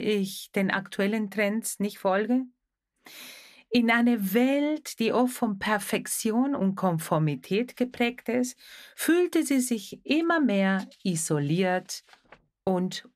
ich den aktuellen Trends nicht folge? In einer Welt, die oft von Perfektion und Konformität geprägt ist, fühlte sie sich immer mehr isoliert und